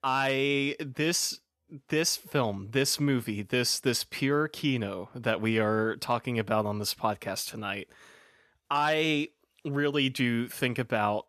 i this this film this movie this this pure kino that we are talking about on this podcast tonight i really do think about